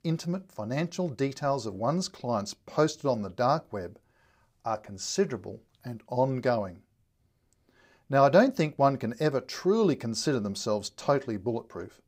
intimate financial details of one's clients posted on the dark web are considerable and ongoing. Now, I don't think one can ever truly consider themselves totally bulletproof,